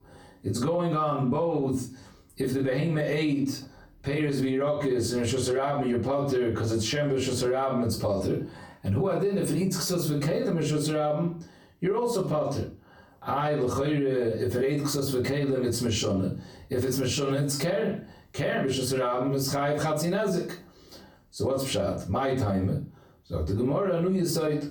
It's going on both if the behema ate and you're potter because it's shem it's potter. And who then, if it eats you're also potter if it ate Ksusvaqalim, it's mishonne If it's mishonne it's Kerim. Kerim Bishusurab is Chaiv Khatsi So what's Pshat? My time. So after the Gumura Nuyasit